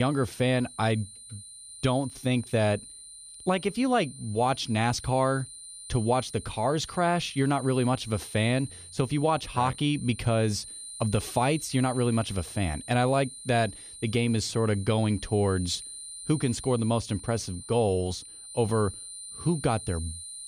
fan i don't think that like if you like watch nascar to watch the cars crash you're not really much of a fan so if you watch right. hockey because of the fights you're not really much of a fan and i like that the game is sort of going towards who can score the most impressive goals over who got their